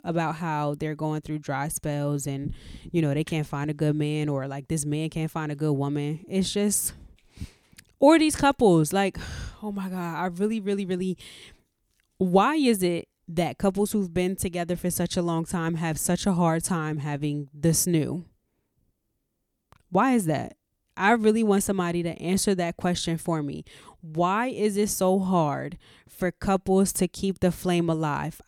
about how they're going through dry spells, and you know they can't find a good man, or like this man can't find a good woman. It's just or these couples, like, oh my god, I really, really, really. Why is it that couples who've been together for such a long time have such a hard time having this new? Why is that? I really want somebody to answer that question for me. Why is it so hard for couples to keep the flame alive?